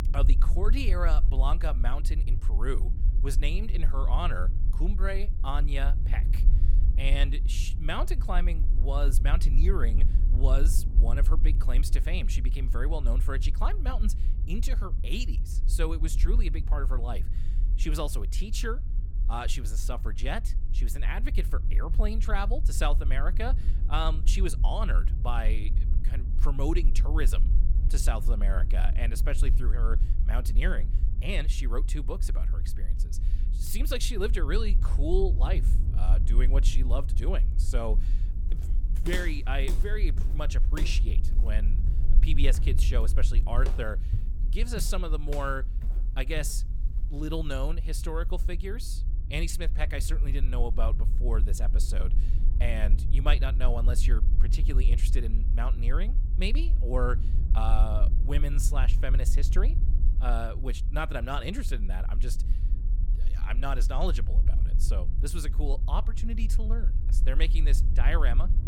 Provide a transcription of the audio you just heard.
of the Cordillera Blanca mountain in Peru was named in her honor. Cumbre Anya Peck. And she, mountain climbing was, mountaineering was one of her big claims to fame. She became very well known for it. She climbed mountains into her 80s. So it was truly a big part of her life. She was also a teacher. Uh, she was a suffragette. She was an advocate for airplane travel to South America. Um, she was honored by kind of promoting tourism to South America and especially through her mountaineering. And she wrote two books about her experiences. Seems like she lived a really cool life, uh, doing what she loved doing. So, very I very much appreciate when a PBS Kids show, especially Arthur, gives us some of the more, I guess, little-known historical figures. Annie Smith Peck, I certainly didn't know about before this episode, and you might not know unless you're particularly interested in mountaineering, maybe, or uh, women slash feminist history. Uh, which not that i'm not interested in that i'm just i'm not as knowledgeable about it so this was a cool opportunity to learn so, they're making this diorama